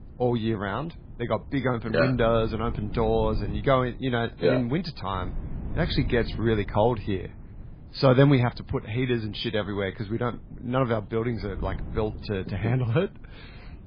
all year round, they got big open yeah. windows and open doors and you go in, you know, yeah. and in winter time, it actually gets really cold here. So then we have to put heaters and shit everywhere. Cause we don't, none of our buildings are like built to, to handle it.